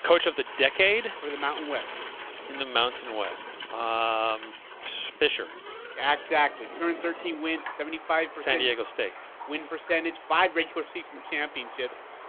Coach of the Decade? For the Mountain West. In the Mountain West. Um, Fisher. Exactly. 213 wins, 75% San Diego State. Win percentage, five regular season championships,